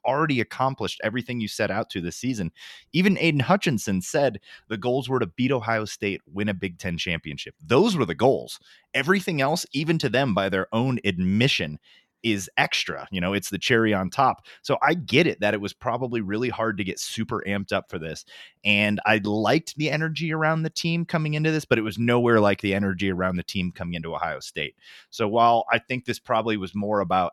already accomplished everything you set out to this season even Aiden Hutchinson said the goals were to beat Ohio State win a big Ten championship those were the goals everything else even to them by their own admission, is extra, you know, it's the cherry on top. So I get it that it was probably really hard to get super amped up for this. And I liked the energy around the team coming into this, but it was nowhere like the energy around the team coming into Ohio State. So while I think this probably was more about